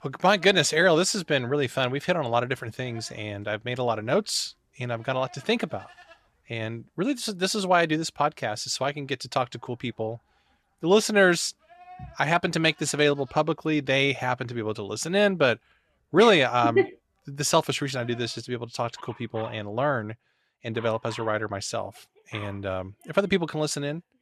well, my goodness ariel this has been really fun we've hit on a lot of different things and i've made a lot of notes and i've got a lot to think about and really this is, this is why i do this podcast is so i can get to talk to cool people the listeners i happen to make this available publicly they happen to be able to listen in but really um, the selfish reason i do this is to be able to talk to cool people and learn and develop as a writer myself and um, if other people can listen in